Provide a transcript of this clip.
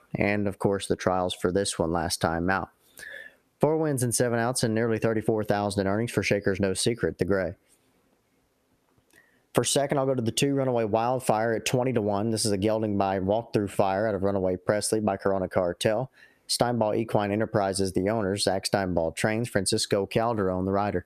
and of course, the trials for this one last time out. Four wins and seven outs, and nearly 34,000 in earnings for Shaker's No Secret, the gray. For second, I'll go to the two runaway wildfire at 20 to 1. This is a gelding by Walkthrough Fire out of Runaway Presley by Corona Cartel. Steinball Equine Enterprises, the owner, Zach Steinball Trains, Francisco Calderon, the rider.